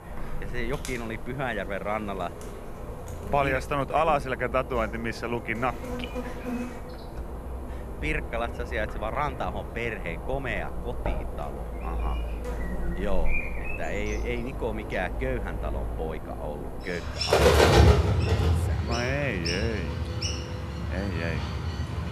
Ja se jokin oli Pyhäjärven rannalla Paljastanut tatuointi, missä luki nakki. Pirkkalassa sijaitseva ranta on perheen komea kotitalo. Aha. Joo, että ei, ei Niko mikään köyhän talon poika ollut köykkä arvioi dokumentissa. No ei, ei. Ei, ei.